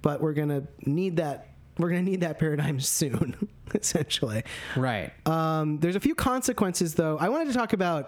but we're gonna need that we're gonna need that paradigm soon essentially right um, there's a few consequences though i wanted to talk about